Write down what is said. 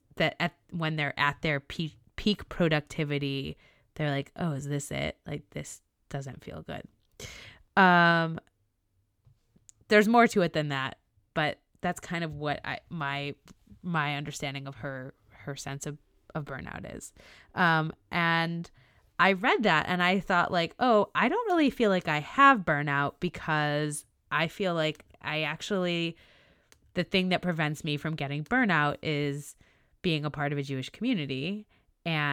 that at when they're at their peak productivity they're like oh is this it like this doesn't feel good um there's more to it than that but that's kind of what i my my understanding of her her sense of, of burnout is um and I read that and I thought, like, oh, I don't really feel like I have burnout because I feel like I actually, the thing that prevents me from getting burnout is being a part of a Jewish community.